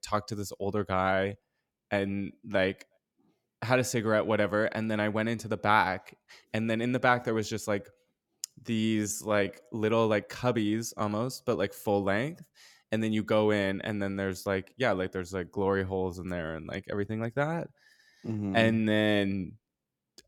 talked to this older guy and like had a cigarette whatever and then I went into the back and then in the back there was just like these like little like cubbies almost but like full length and then you go in and then there's like yeah like there's like glory holes in there and like everything like that mm-hmm. and then